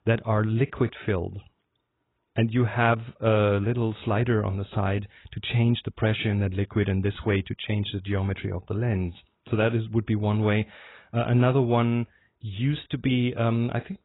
that are liquid filled and you have a little slider on the side to change the pressure in that liquid and this way to change the geometry of the lens so that is would be one way uh, another one used to be um i think